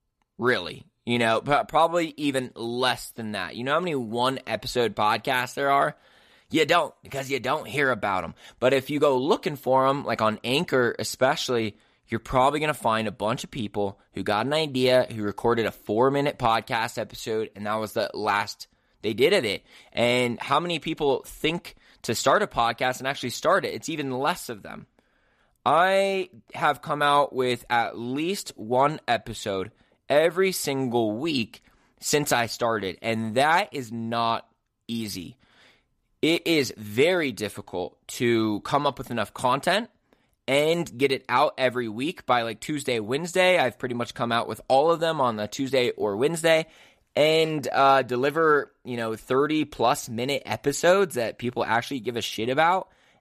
really. You know, probably even less than that. You know how many one episode podcasts there are? You don't, because you don't hear about them. But if you go looking for them, like on Anchor, especially, you're probably going to find a bunch of people who got an idea, who recorded a four minute podcast episode, and that was the last they did of it. And how many people think to start a podcast and actually start it? It's even less of them. I have come out with at least one episode every single week since I started, and that is not easy. It is very difficult to come up with enough content and get it out every week by like Tuesday, Wednesday. I've pretty much come out with all of them on the Tuesday or Wednesday and uh, deliver, you know, 30 plus minute episodes that people actually give a shit about.